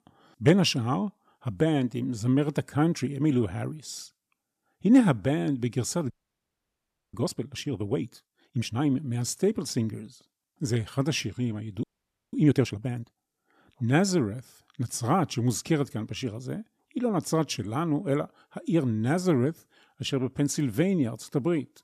בין השאר, הבנד עם זמרת הקאנטרי אמילו האריס. הנה הבנד בגרסת גוספל לשיר The Wait, עם שניים מהסטייפל סינגרס, זה אחד השירים הידועים יותר של הבנד, Nazareth, נצרת שמוזכרת כאן בשיר הזה, היא לא נצרת שלנו, אלא העיר נאזראף אשר בפנסילבניה, ארצות הברית.